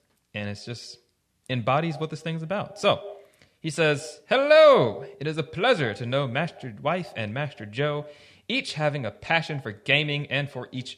And it just embodies what this thing is about. So. He says, Hello, it is a pleasure to know Master Wife and Master Joe, each having a passion for gaming and for each